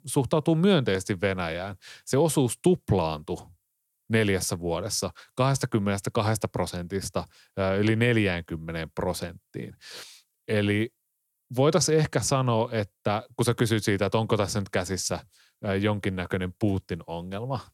suhtautuu myönteisesti Venäjään, se osuus tuplaantui neljässä vuodessa 22 prosentista yli 40 prosenttiin. Eli voitaisiin ehkä sanoa, että kun sä kysyt siitä, että onko tässä nyt käsissä jonkinnäköinen Putin ongelma